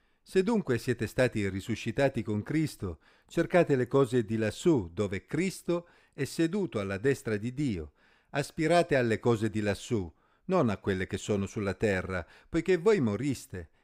Se dunque siete stati risuscitati con Cristo, cercate le cose di lassù, dove Cristo è seduto alla destra di Dio. Aspirate alle cose di lassù, non a quelle che sono sulla terra, poiché voi moriste